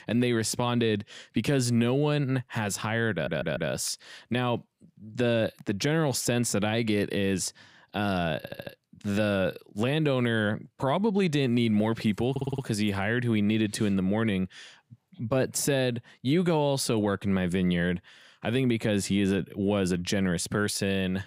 and they responded, "Because no one has hired us." Now, the the general sense that I get is. Uh, the landowner probably didn't need more people because he hired who he needed to in the morning, but said, You go also work in my vineyard. I think because he is a, was a generous person,